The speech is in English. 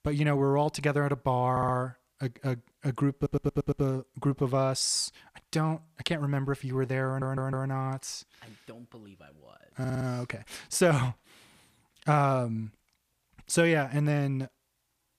But you know, we're all together at a bar, a a a group of a group of us. I don't. I can't remember if you were there or not. I don't believe I was. Uh, okay. So. Um. So yeah, and then